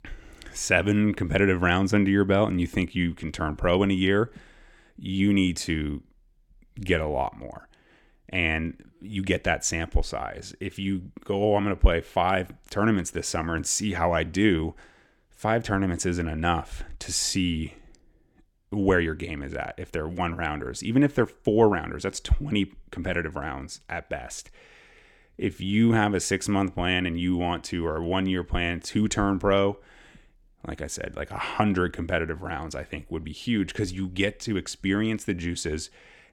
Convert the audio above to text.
seven competitive rounds under your belt and you think you can turn pro in a year, you need to get a lot more. And you get that sample size. If you go, oh, I'm going to play five tournaments this summer and see how I do, five tournaments isn't enough to see where your game is at. If they're one rounders, even if they're four rounders, that's 20 competitive rounds at best. If you have a six month plan and you want to, or one year plan to turn pro, like I said, like 100 competitive rounds, I think would be huge because you get to experience the juices.